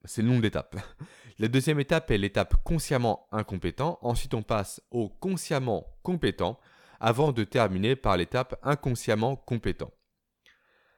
C'est le nom de l'étape. La deuxième étape est l'étape consciemment incompétent. Ensuite, on passe au consciemment compétent avant de terminer par l'étape inconsciemment compétent.